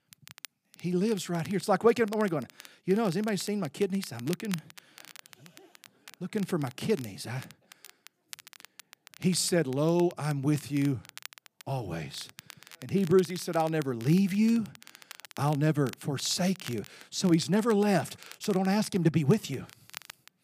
He lives right here. It's like waking up in the morning going, you know, has anybody seen my kidneys? I'm looking, looking for my kidneys. He said, Lo, I'm with you always. In Hebrews, he said, I'll never leave you. I'll never forsake you. So he's never left. So don't ask him to be with you.